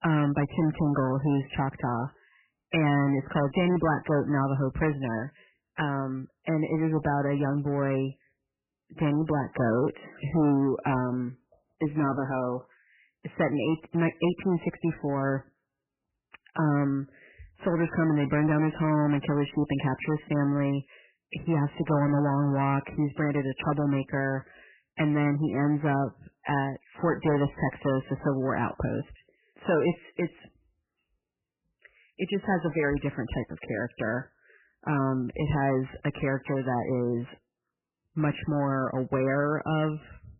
um, by Tim Tingle who's Choctaw and it's called danny black goat navajo prisoner um, and it is about a young boy danny black goat who um, is navajo is set in eight, 1864 um, soldiers come and they burn down his home and kill his sheep and capture his family he has to go on the long walk he's branded a troublemaker and then he ends up at fort davis texas a civil war outpost so it's it's it just has a very different type of character. Um, it has a character that is much more aware of